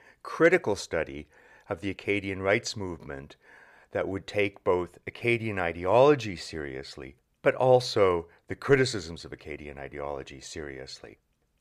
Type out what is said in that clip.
critical study of the Acadian rights movement that would take both Acadian ideology seriously, but also the criticisms of Akkadian ideology seriously.